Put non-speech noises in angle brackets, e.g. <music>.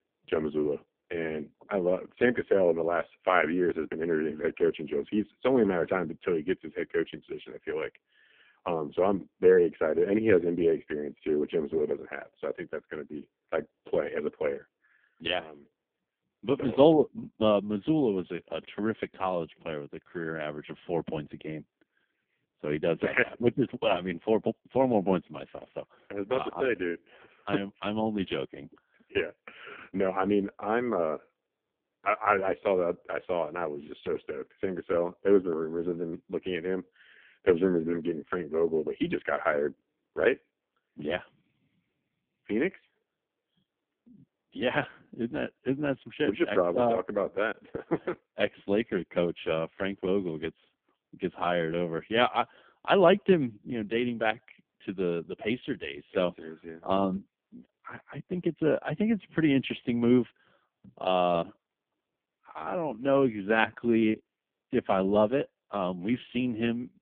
Joe Missoula. And I love Sam Cassell. In the last five years, has been interviewing for head coaching jobs. He's it's only a matter of time until he gets his head coaching position. I feel like, um, so I'm very excited. And he has NBA experience too, which Missoula doesn't have. So I think that's going to be like playing as a player. Yeah, um, but so. missoula uh, Missoula was a, a terrific college player with a career average of four points a game. So he does right. have that, which is well, I mean four four more points than myself. So I was about uh, to say, I, dude, <laughs> I'm I'm only joking. Yeah. No, I mean, I'm, uh, I, I saw that. I saw it and I was just so stoked. Sam Gasol. There was been rumors of them looking at him. There was rumors of them getting Frank Vogel, but he just got hired, right? Yeah. Phoenix? Yeah. Isn't that, isn't that some shit? We should X, probably uh, talk about that. <laughs> Ex Laker coach, uh, Frank Vogel gets, gets hired over. Yeah. I, I liked him, you know, dating back to the, the Pacer days. So, Pacers, yeah. um, i think it's a i think it's a pretty interesting move uh i don't know exactly if i love it um we've seen him